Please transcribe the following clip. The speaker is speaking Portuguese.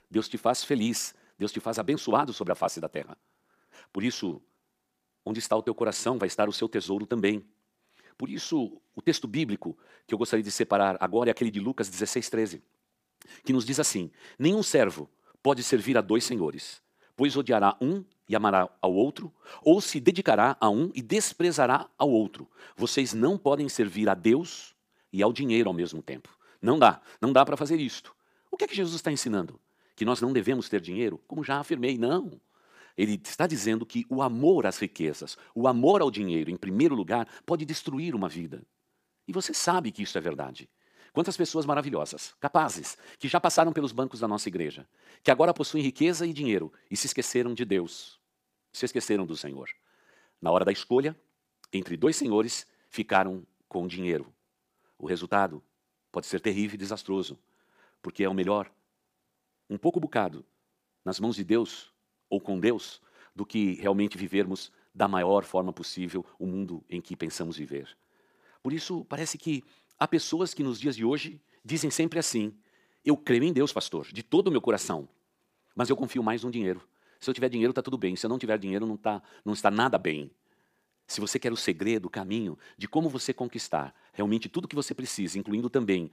Deus te faz feliz. Deus te faz abençoado sobre a face da terra. Por isso, onde está o teu coração, vai estar o seu tesouro também. Por isso, o texto bíblico. Que eu gostaria de separar agora é aquele de Lucas 16,13, que nos diz assim: Nenhum servo pode servir a dois senhores, pois odiará um e amará ao outro, ou se dedicará a um e desprezará ao outro. Vocês não podem servir a Deus e ao dinheiro ao mesmo tempo. Não dá, não dá para fazer isto. O que é que Jesus está ensinando? Que nós não devemos ter dinheiro, como já afirmei. Não! Ele está dizendo que o amor às riquezas, o amor ao dinheiro, em primeiro lugar, pode destruir uma vida. E você sabe que isso é verdade. Quantas pessoas maravilhosas, capazes, que já passaram pelos bancos da nossa igreja, que agora possuem riqueza e dinheiro e se esqueceram de Deus, se esqueceram do Senhor. Na hora da escolha, entre dois senhores, ficaram com o dinheiro. O resultado pode ser terrível e desastroso, porque é o melhor um pouco bocado nas mãos de Deus ou com Deus, do que realmente vivermos da maior forma possível o mundo em que pensamos viver. Por isso, parece que Há pessoas que nos dias de hoje dizem sempre assim: Eu creio em Deus, pastor, de todo o meu coração, mas eu confio mais no dinheiro. Se eu tiver dinheiro, está tudo bem. Se eu não tiver dinheiro, não, tá, não está nada bem. Se você quer o segredo, o caminho de como você conquistar realmente tudo o que você precisa, incluindo também